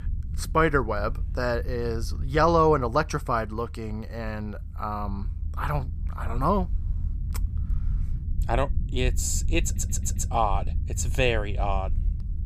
spider web that is yellow and electrified looking and um i don't i don't know i don't it's it's odd it's very odd